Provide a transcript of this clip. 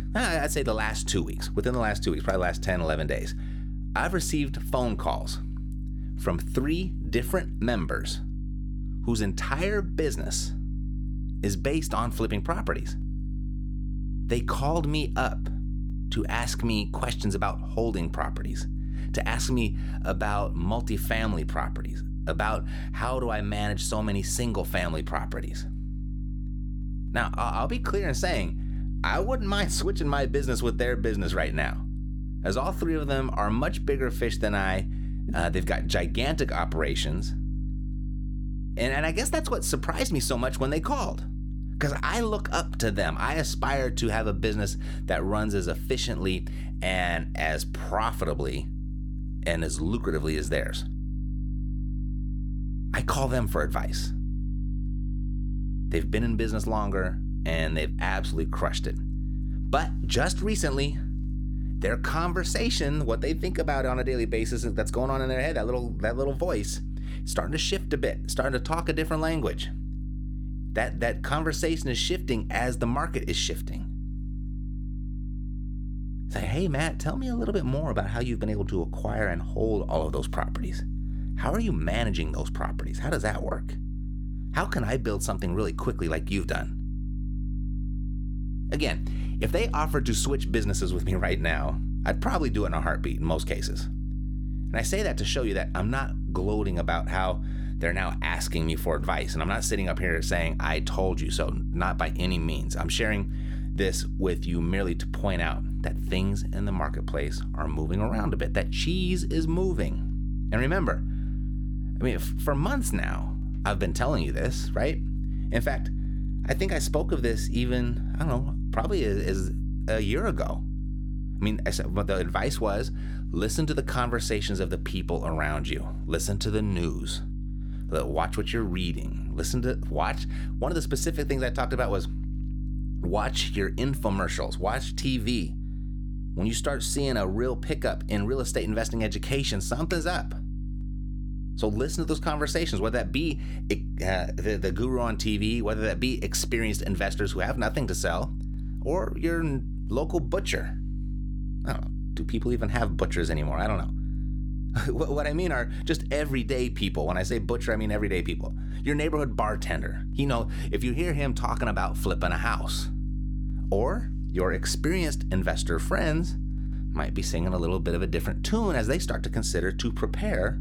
i'd say the last two weeks within the last two weeks probably the last 10 11 days i've received phone calls from three different members whose entire business is based on flipping properties they called me up to ask me questions about holding properties to ask me about multifamily properties about how do i manage so many single family properties now i'll be clear in saying i wouldn't mind switching my business with their business right now as all three of them are much bigger fish than i uh, they've got gigantic operations and, and i guess that's what surprised me so much when they called because i look up to them i aspire to have a business that runs as efficiently and as profitably and as lucratively as theirs I call them for advice. They've been in business longer and they've absolutely crushed it. But just recently, their conversation, what they think about it on a daily basis that's going on in their head, that little, that little voice, starting to shift a bit, starting to talk a different language. That, that conversation is shifting as the market is shifting. Say, like, hey, Matt, tell me a little bit more about how you've been able to acquire and hold all of those properties. How are you managing those properties? How does that work? How can I build something really quickly like you've done? Again, if they offered to switch businesses with me right now, I'd probably do it in a heartbeat in most cases. And I say that to show you that I'm not gloating about how they're now asking me for advice. And I'm not sitting up here saying, I told you so, not by any means. I'm sharing this with you merely to point out that things in the marketplace are moving around a bit, that cheese is moving. And remember, I mean, for months now, I've been telling you this, right? In fact, I think I spoke of this even, I don't know, probably a, a year ago. I mean, I said, but the advice was listen to the conversations of the people around you, listen to the news, watch what you're reading, listen to watch. One of the specific things I talked about was watch your infomercials, watch TV. When you start seeing a real pickup in real estate investing education, something's up so listen to those conversations whether that be uh, the, the guru on tv whether that be experienced investors who have nothing to sell or your n- local butcher i don't know do people even have butchers anymore i don't know what, what i mean are just everyday people when i say butcher i mean everyday people your neighborhood bartender you know if you hear him talking about flipping a house or your experienced investor friends might be singing a little bit of a different tune as they start to consider to prepare